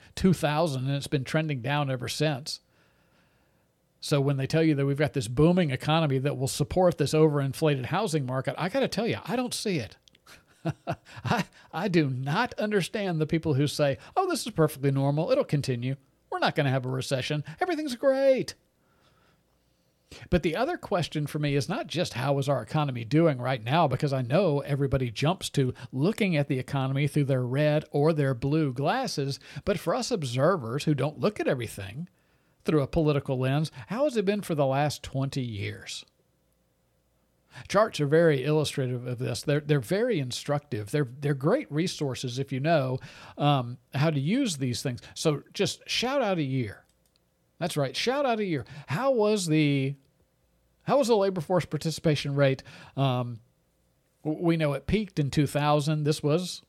2000, and it's been trending down ever since. So when they tell you that we've got this booming economy that will support this overinflated housing market, I gotta tell you, I don't see it. I, I do not understand the people who say, oh, this is perfectly normal; it'll continue. We're not going to have a recession. Everything's great. But the other question for me is not just how is our economy doing right now, because I know everybody jumps to looking at the economy through their red or their blue glasses, but for us observers who don't look at everything through a political lens, how has it been for the last 20 years? Charts are very illustrative of this. they're They're very instructive. they're They're great resources, if you know, um, how to use these things. So just shout out a year. That's right. Shout out a year. How was the how was the labor force participation rate um, We know it peaked in two thousand. this was,